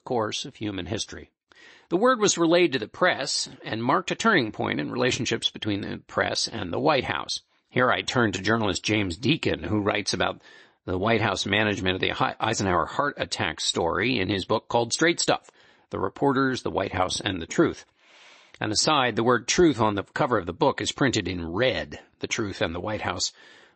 course of human history. The word was relayed to the press and marked a turning point in relationships between the press and the White House. Here I turn to journalist James Deacon who writes about the white house management of the eisenhower heart attack story in his book called straight stuff the reporters the white house and the truth and aside the word truth on the cover of the book is printed in red the truth and the white house